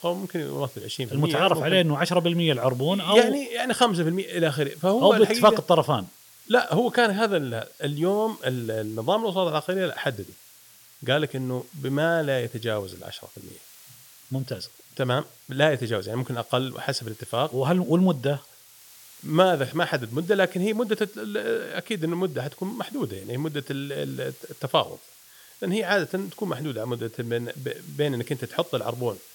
وممكن يمثل 20% المتعارف عليه انه 10% العربون او يعني يعني 5% الى اخره أو اتفاق الطرفان لا هو كان هذا اليوم النظام الوساطات العقاريه لا حددوا قال لك انه بما لا يتجاوز ال 10% ممتاز تمام لا يتجاوز يعني ممكن اقل وحسب الاتفاق وهل والمده؟ ما ما حدد مده لكن هي مده اكيد ان المده حتكون محدوده يعني مده التفاوض لان هي عاده تكون محدوده مده بين انك انت تحط العربون